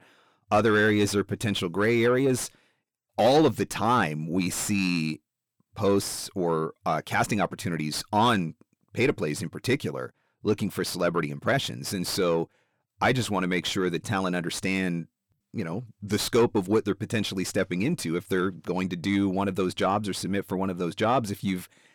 other areas are potential gray areas all of the time we see Hosts or uh, casting opportunities on pay-to-plays in particular, looking for celebrity impressions, and so I just want to make sure that talent understand, you know, the scope of what they're potentially stepping into if they're going to do one of those jobs or submit for one of those jobs. If you've